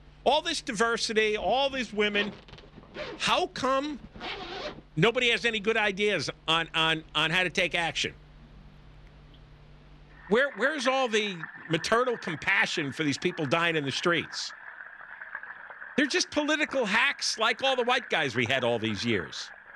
all this diversity, all these women. How come nobody has any good ideas on, on, on how to take action? Where, where's all the maternal compassion for these people dying in the streets? They're just political hacks like all the white guys we had all these years.